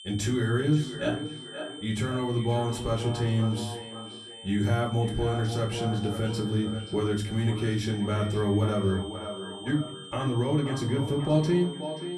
In two areas, yeah, you turn over the ball on special teams. You have multiple interceptions defensively. Whether it's communication, bad throw, whatever. You're on the road against a good football team.